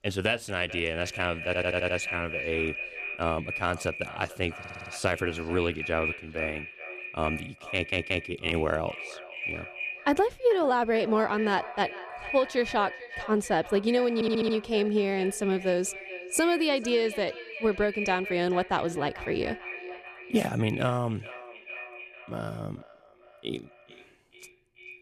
And so that's an idea. And that's kind of that's kind of a um, a concept that I think the Cypher does a really good job of conveying um, that you can't get anywhere else, you know. I'd like for you to elaborate more on that, that culture shock concept. Like, you know, when you came here and some of those... Some of the ideas that were broken down for you and what that was like for you. Yeah, I mean, um, um,